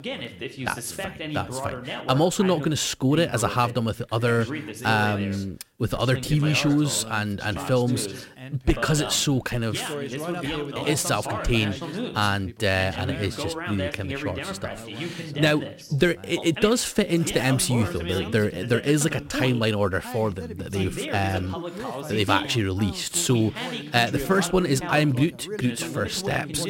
that's fine that's fine i'm also not going to score it as i have done with the other um, with the other tv shows and, and films because it's so kind of it is self-contained and uh, and it is just really kind of shorts and stuff now there it, it does fit into the mcu though there, there there is like a timeline order for them that they've um, that they've actually released so uh, the first one is i am groot groot's first steps